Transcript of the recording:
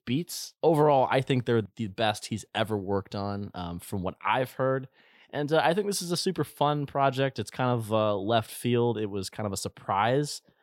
beats. Overall, I think they're the best he's ever worked on, um, from what I've heard. And uh, I think this is a super fun project. It's kind of uh, left field, it was kind of a surprise.